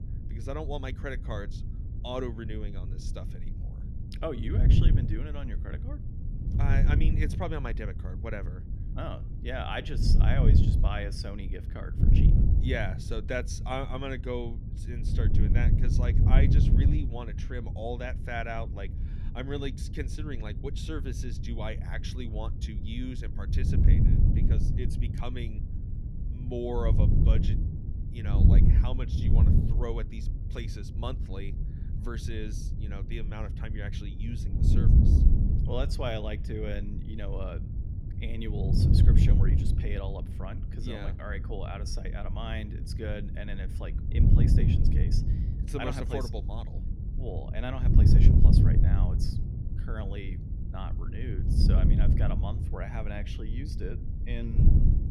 because I don't want my credit cards auto renewing on this stuff anymore. Oh, you actually been doing it on your credit card? I I mean, it's probably on my debit card, whatever. Oh, yeah, I just I always just buy a Sony gift card for cheap. Yeah, so that's I, I'm going to go and start doing that cuz like I just really want to trim all that fat out like I'm really considering like which services do I actually want to use and participate in because it's becoming more of a budget, you know, like how much do you want to throw at these places monthly? Versus, you know, the amount of time you're actually using the service. Well, that's why I like doing, you know, a annual subscription where you just pay it all up front because I'm yeah. like, all right, cool, out of sight, out of mind, it's good. And then it's like in PlayStation's case, it's the I most affordable PlayStation... model. Well, and I don't have PlayStation Plus right now. It's currently not renewed, so I mean, I've got a month where I haven't actually used it, and in... mm-hmm.